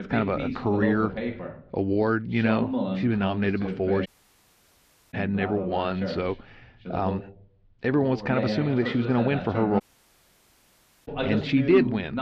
kind of a, a career award you know she's been nominated before she's and had never won so um, Everyone was kind of assuming that she was going to win for her role and she did win